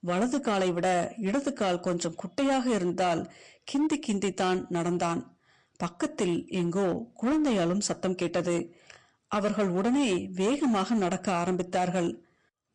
வலது காலை விட இடது கால் கொஞ்சம் குட்டையாக இருந்தால் கிந்தி கிந்தி தான் நடந்தான் பக்கத்தில் எங்கோ குழந்தையாலும் சத்தம் கேட்டது அவர்கள் உடனே வேகமாக நடக்க ஆரம்பித்தார்கள்